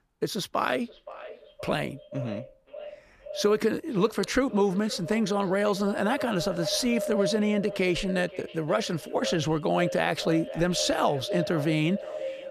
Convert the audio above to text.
it's a spy plane, mm-hmm. so it could look for troop movements and things on rails and that kind of stuff to see if there was any indication that the Russian forces were going to actually themselves intervene.